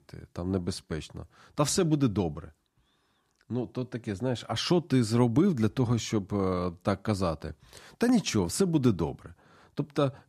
Там небезпечно. Та все буде добре. Ну, то таке, знаєш, а що ти зробив для того, щоб е, так казати? Та нічого, все буде добре. Тобто,